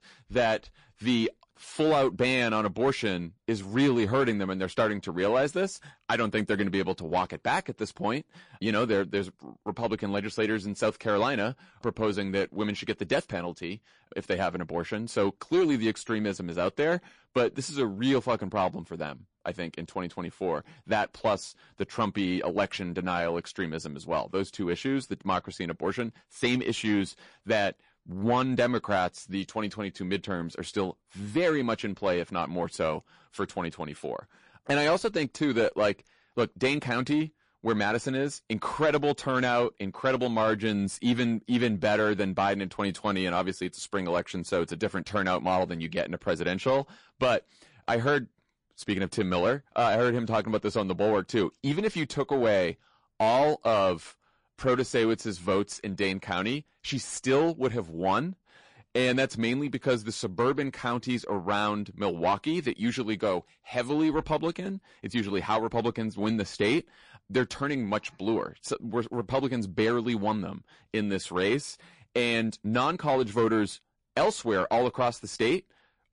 that the full out ban on abortion is really hurting them. And they're starting to realize this. I don't think they're going to be able to walk it back at this point. You know, there, there's Republican legislators in South Carolina proposing that women should get the death penalty if they have an abortion. So clearly the extremism is out there, but this is a real fucking problem for them. I think in 2024, that plus the Trumpy election denial extremism as well. Those two issues, the democracy and abortion, same issues that won Democrats the 2022 midterms are still very much in play, if not more so, for 2024. Right. And I also think, too, that like, look, Dane County, where Madison is, incredible turnout, incredible margins, even even better than Biden in 2020. And obviously it's a spring election, so it's a different turnout model than you get in a presidential. But I heard Speaking of Tim Miller, uh, I heard him talking about this on the bulwark too. Even if you took away all of Protasewicz's votes in Dane County, she still would have won. And that's mainly because the suburban counties around Milwaukee that usually go heavily Republican, it's usually how Republicans win the state, they're turning much bluer. So Republicans barely won them in this race. And non college voters elsewhere, all across the state,